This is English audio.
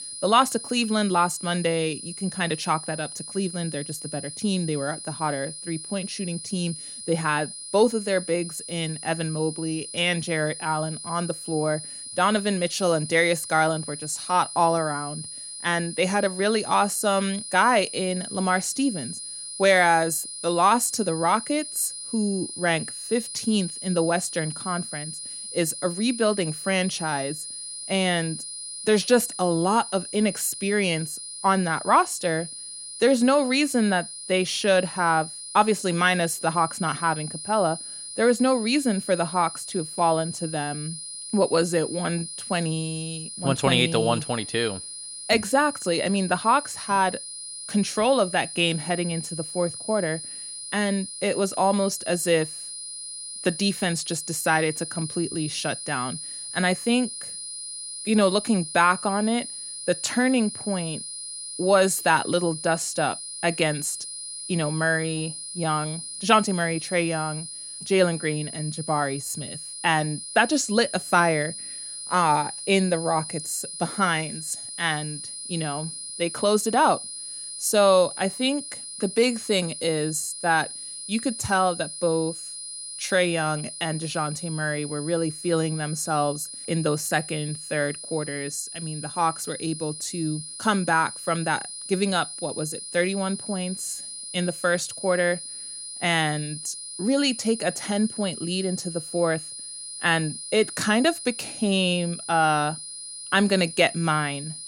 the loss to Cleveland last Monday, you can kind of chalk that up to Cleveland. They're just a the better team. They were the hotter three-point shooting team. They had both of their bigs in Evan Mobley and Jarrett Allen on the floor. Donovan Mitchell and Darius Garland were just hot all around, and they had a really awesome guy in Lamar Stevens. Whereas the loss to the Rockets. Who ranked 15th in the Western Conference is a rebuilding franchise, and there's just a lot of inexperience on that roster. There's no reason that they should have, obviously, minus the Hawks not having Capella, there was no reason for the Hawks to have fallen to them. What was it, 120, 128 120? 128 to 122. Exactly. I mean, the Hawks had control of that game heading into the fourth quarter. And it was almost as if the defense just decided to completely shut down. And I think, you know, looking back on it, the turning point was that little dust up against, you know, Murray, Young, DeJounte Murray, Trey Young, Jalen Green, and Jabari Smith. And that just lit a fire uh in the Rockets behinds. And, you know, they closed it out. So I think. The big thing is that you could tell that both Trey Young and DeJounte Murray were really feeling themselves in those second, third quarters. I mean, the Hawks were able to come back from that giving up, what was it, 31 points in the first quarter and really take a 10 point lead into the fourth. And it kind of became a I'm going to get mine